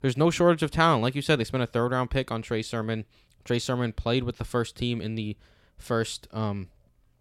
no shortage of talent. Like you said, they spent a third-round pick on Trey Sermon. Trey Sermon played with the first team in the first um